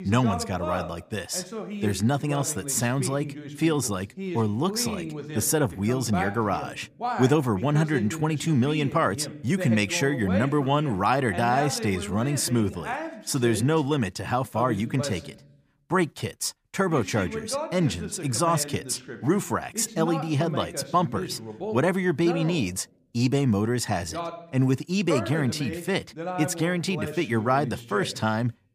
No one's got a ride like this. There's nothing else that sounds like, feels like, or looks like the set of wheels in your garage. With over 122 million parts, you can make sure your number one ride or die stays running smoothly, so there's no limit to how far you can take it. Brake kits, turbochargers, engines, exhaust kits, roof racks, LED headlights, bumpers, whatever your baby needs, eBay Motors has it. And with eBay Guaranteed Fit, it's guaranteed to fit your ride the first time,